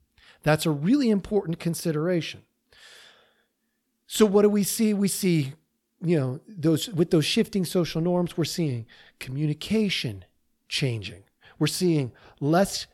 That's a really important consideration. So what do we see? We see, you know, those with those shifting social norms. We're seeing communication changing. We're seeing less